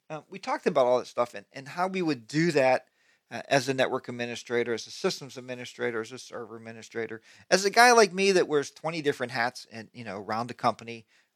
Uh, we talked about all that stuff and, and how we would do that uh, as a network administrator, as a systems administrator, as a server administrator, as a guy like me that wears twenty different hats and you know around the company uh,